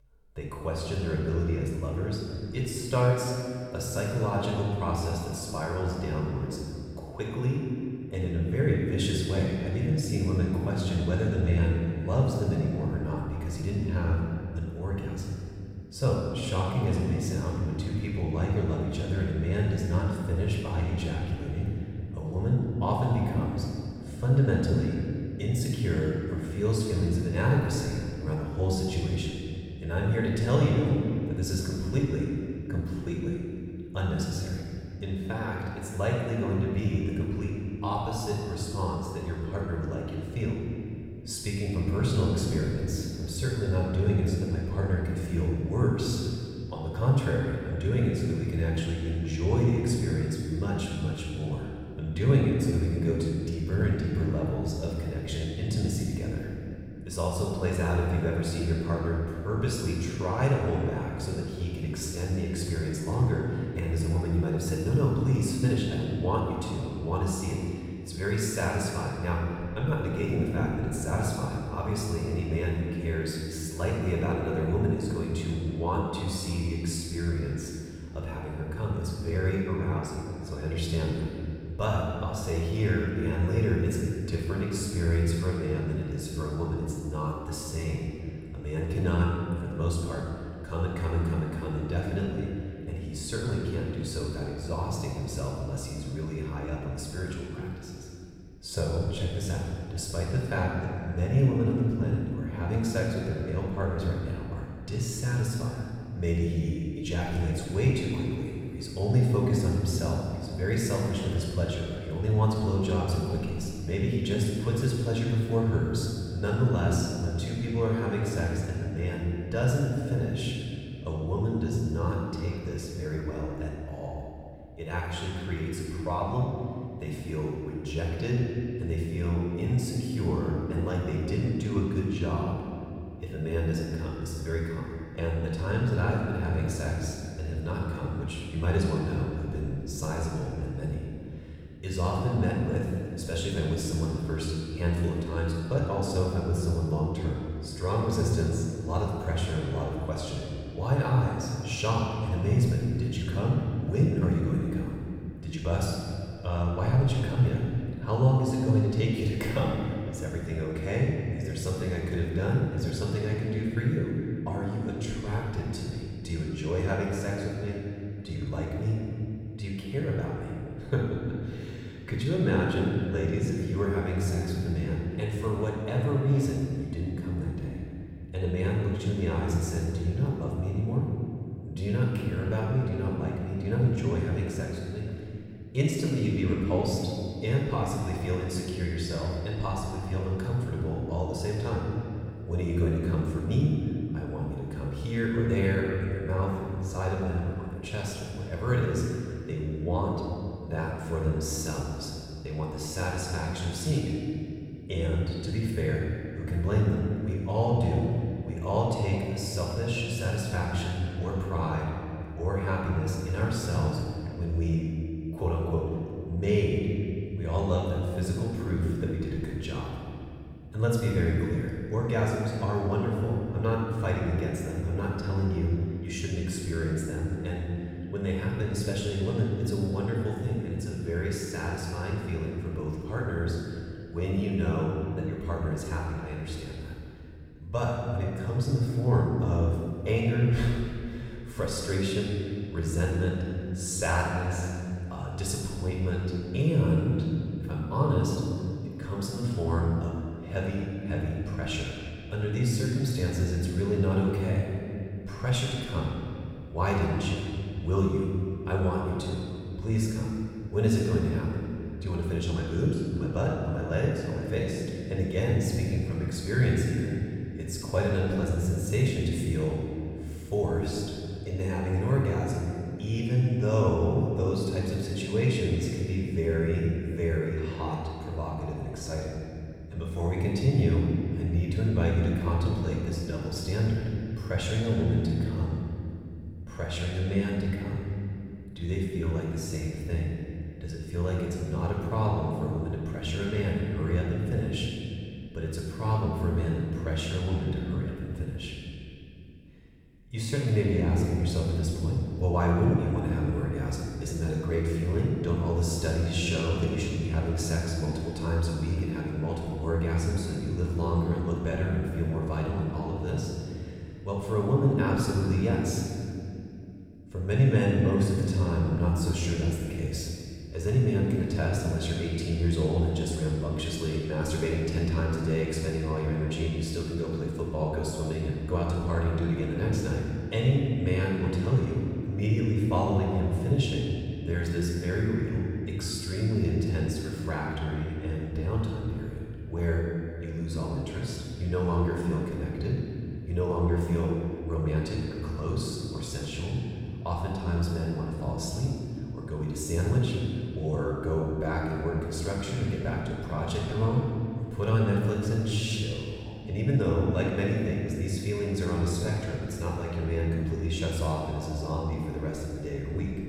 they question their ability as lovers. It starts a psychological process that spirals downwards quickly and in a very vicious way. I've even seen women question whether the man loves them anymore or not because he didn't have an orgasm. So, shocking as it may sound, when two people like or love each other and a man does not finish by ejaculating, a woman often becomes fundamentally. Insecure or feels feelings of inadequacy around the whole situation. And I'm here to tell you that this is completely, completely unnecessary. In fact, it's likely going to be the complete opposite response that your partner would like you to feel. Speaking from personal experience, I'm certainly not doing it so that my partner can feel worse. On the contrary, I'm doing it so that we can actually enjoy the experience much, much more. I'm doing it so that we can go to deeper and deeper levels of connection and intimacy together. This also plays out if you've ever seen your partner purposely try to hold back so that he can extend the experience longer. And as a woman, you might have said, No, no, please finish. I want you to. I want to see it. It's very satisfying. Now, I'm not negating the fact that it's satisfying. Obviously, any man who cares slightly about another woman is going to want to see the experience of having her come. It's very arousing. So I understand that. But I'll say here and later, it's a different experience for a man than it is for a woman. It's not the same. A man cannot, for the most part, come and come and come and come indefinitely, and he certainly can't do so without exhausting himself unless he's really high up on the spiritual practices. So, check this out. Despite the fact that many women on the planet who are having sex with their male partners right now are dissatisfied maybe he ejaculates way too quickly or he's only focused on himself or he's very selfish with his pleasure or he only wants blowjobs and quickies or maybe he just puts his pleasure before hers nonetheless when two people are having sex and the man doesn't finish a woman does not take this very well at all it actually creates a problem they feel rejected and they feel insecure and like they didn't do a good job if a man doesn't come, this is very common. And the times that I've been having sex and have not come, which you might as well know have been sizable and many, is often met with, especially if I'm with someone the first handful of times, but also if I'm with someone long term, strong resistance, a lot of pressure, and a lot of questioning. Wide eyes, shock, and amazement. Did you come? When are you going to come? Did you bus? Uh, why haven't you come yet? How long is it going to take you to come? Is everything okay? Is there something I could have done? Is there something I can do for you? Are you attracted to me? Do you enjoy having sex with me? Do you like me? Do you care about me? could you imagine, ladies, if you were having sex with a man and for whatever reason you didn't come that day and a man looked you in the eyes and said, Do you not love me anymore? Do you not care about me? Do you not like me? Do you not enjoy having sex with me? Instantly you'd be repulsed. And possibly feel insecure yourself and possibly feel uncomfortable all at the same time. When are you going to come for me? I want you to come here or there or in their mouth or inside of them or on their chest or wherever it is. They want that for themselves. They want the satisfaction of seeing it. And to be fair, who can blame them? We all do. We all take a selfish satisfaction or pride or happiness in ourselves when we quote unquote made. We all love that physical proof that we did a good job. And let's be very clear orgasms are wonderful. I'm not fighting against them. I'm not telling you you shouldn't experience them. And when they happen, especially in women, it's a wonderful thing. And it's a very satisfying feeling for both partners when you know that your partner is happy. I understand that. But when it comes in the form of anger, frustration, resentment, sadness, uh, disappointment, and if I'm honest, it comes in the form of heavy, heavy pressure. Under these circumstances, it's really not okay. Pressure to come. Why didn't you? Will you? I want you to. Please come. When is it going to happen? Do you want to finish on my boobs, on my butt, on my legs, on my face? And again, speaking from experience, even, it's quite an unpleasant sensation to feel forced into having an orgasm. Even though those types of situations can be very, very hot, provocative, and exciting. And before we continue, I need to invite you to contemplate this double standard pressuring a woman to come, pressuring a man to come. Do they feel like the same thing? Does it feel like it's not a problem for a woman to pressure a man and hurry up and finish, but it's a problem for a man to pressure a woman to hurry up and finish? You certainly may be asking yourself at this point, well, why wouldn't you want to have an orgasm? Isn't that a great feeling? Don't all the studies show that you should be having sex multiple times a week and having multiple orgasms so that you live longer and look better and feel more vital and all of this? Well, for a woman, absolutely yes. For many men, most of the time, I'm not so sure that's the case. As any man can attest, unless you're 18 years old and just rambunctiously masturbating 10 times a day, expending all your energy, and you still can go play football, go swimming, and go out to party and do it again the next night, any man will tell you immediately following him finishing, there's this very real, extremely intense refractory and downtime period where you lose all interest. You no longer feel connected. You no longer feel romantic or close or sensual. Oftentimes, men want to fall asleep or go eat a sandwich or go back and work construction or get back to a project they're on or put on Netflix and chill. And even though, like many things, these feelings are on a spectrum, it's not like your man completely shuts off and is a zombie for the rest of the day or week.